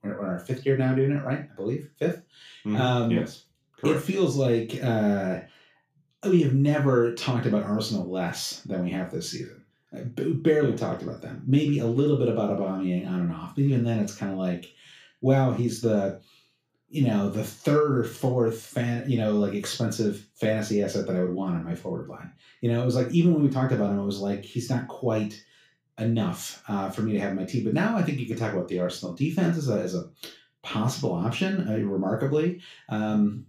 our fifth year now doing it, right? I believe fifth. Mm-hmm. Um, yes it feels like uh, we have never talked about arsenal less than we have this season we barely yeah. talked about them maybe a little bit about obama on and off But even then it's kind of like wow well, he's the you know the third or fourth fan you know like expensive fantasy asset that i would want on my forward line you know it was like even when we talked about him it was like he's not quite enough uh, for me to have in my team but now i think you can talk about the arsenal defense as a as a Possible option, uh, remarkably. Um,